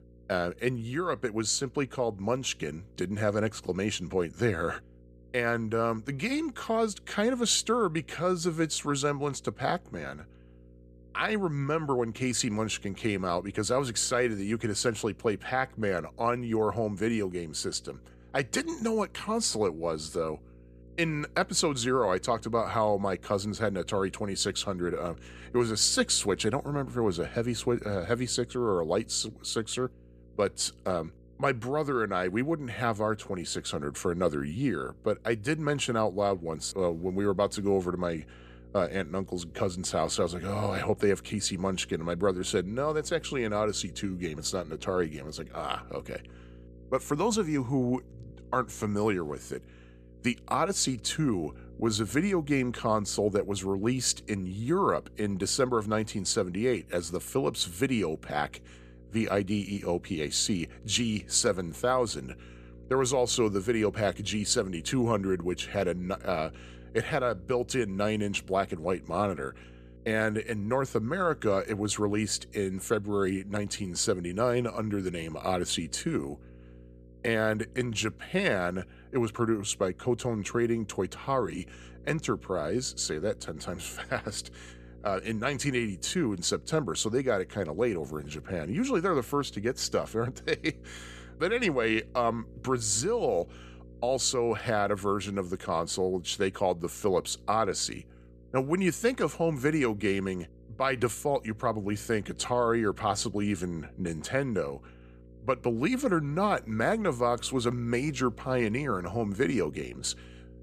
Uh, in Europe, it was simply called Munchkin didn't have an exclamation point there. And um, the game caused kind of a stir because of its resemblance to Pac-Man. I remember when Casey Munchkin came out because I was excited that you could essentially play Pac-Man on your home video game system. I didn't know what console it was, though. In episode zero, I talked about how my cousins had an Atari 2600. Uh, it was a six switch. I don't remember if it was a heavy switch uh, heavy sixer or a light sixer but um, my brother and i we wouldn't have our 2600 for another year but i did mention out loud once uh, when we were about to go over to my uh, aunt and uncle's and cousin's house i was like oh i hope they have casey munchkin and my brother said no that's actually an odyssey 2 game it's not an atari game I was like ah okay but for those of you who aren't familiar with it the odyssey 2 was a video game console that was released in europe in december of 1978 as the philips video pack V-I-D-E-O-P-A-C, G7000. There was also the video pack G7200, which had a, uh, a built in 9 inch black and white monitor. And in North America, it was released in February 1979 under the name Odyssey 2. And in Japan, it was produced by Kotone Trading Toitari Enterprise. Say that 10 times fast. Uh, in 1982, in September, so they got it kind of late over in Japan. Usually they're the first to get stuff, aren't they? but anyway, um, Brazil also had a version of the console, which they called the Philips Odyssey. Now, when you think of home video gaming, by default, you probably think Atari or possibly even Nintendo. But believe it or not, Magnavox was a major pioneer in home video games.